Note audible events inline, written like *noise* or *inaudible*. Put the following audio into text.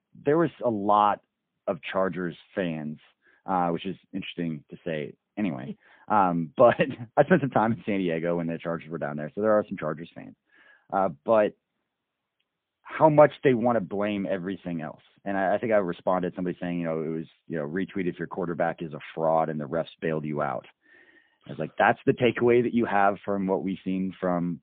there was a lot of Chargers fans, uh, which is interesting to say anyway. Um, but *laughs* I spent some time in San Diego when the Chargers were down there. So there are some Chargers fans. Uh, but how much they want to blame everything else. And I, I think I responded somebody saying, you know, it was, you know, retweet if your quarterback is a fraud and the refs bailed you out. I was like, that's the takeaway that you have from what we've seen from